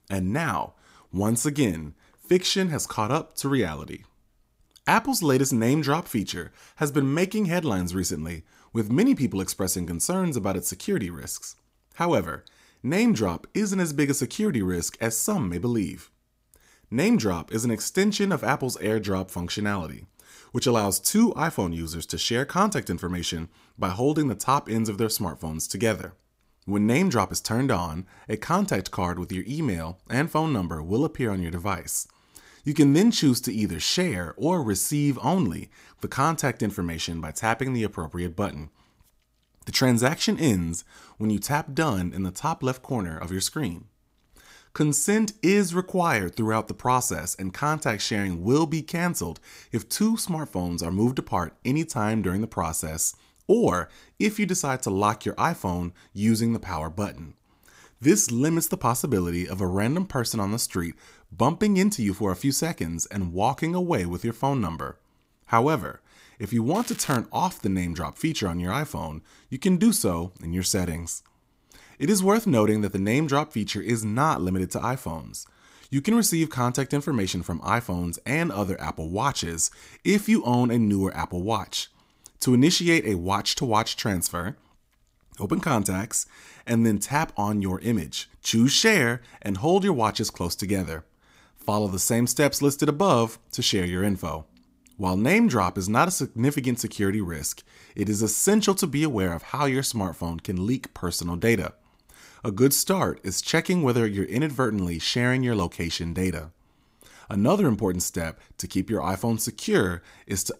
And now, once again, fiction has caught up to reality. Apple's latest name drop feature has been making headlines recently, with many people expressing concerns about its security risks. However, NameDrop isn't as big a security risk as some may believe. NameDrop is an extension of Apple's AirDrop functionality, which allows two iPhone users to share contact information by holding the top ends of their smartphones together. When NameDrop is turned on, a contact card with your email and phone number will appear on your device. You can then choose to either share or receive only the contact information by tapping the appropriate button. The transaction ends when you tap done in the top left corner of your screen. Consent is required throughout the process, and contact sharing will be canceled if two smartphones are moved apart anytime during the process or if you decide to lock your iPhone using the power button. This limits the possibility of a random person on the street bumping into you for a few seconds and walking away with your phone number. However, if you want to turn off the name drop feature on your iPhone, you can do so in your settings. It is worth noting that the name drop feature is not limited to iPhones. You can receive contact information from iPhones and other Apple Watches if you own a newer Apple Watch. To initiate a watch to watch transfer, open Contacts and then tap on your image. Choose Share and hold your watches close together. Follow the same steps listed above to share your info. While name drop is not a significant security risk, it is essential to be aware of how your smartphone can leak personal data. A good start is checking whether you're inadvertently sharing your location data. Another important step to keep your iPhone secure is to